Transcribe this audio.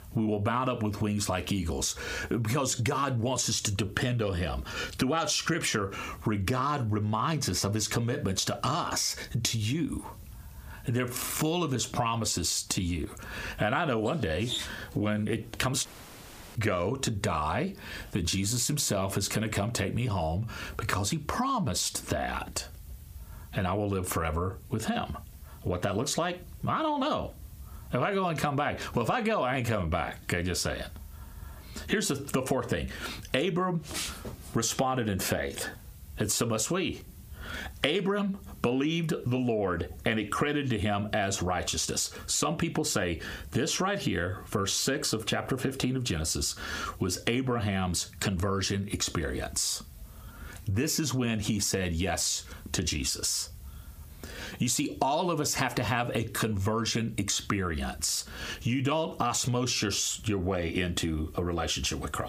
We will bound up with wings like eagles because God wants us to depend on Him. Throughout Scripture, God reminds us of His commitments to us and to you. They're full of His promises to you. And I know one day when it comes go to die, that Jesus Himself is going to come take me home because He promised that. And I will live forever with Him. What that looks like, I don't know. If I go and come back, well, if I go, I ain't coming back. Okay, just saying. Here's the fourth thing. Abram responded in faith, and so must we. Abram believed the Lord and it credited to him as righteousness. Some people say this right here, verse 6 of chapter 15 of Genesis, was Abraham's conversion experience. This is when he said yes to Jesus. You see, all of us have to have a conversion experience. You don't osmosis your way into a relationship with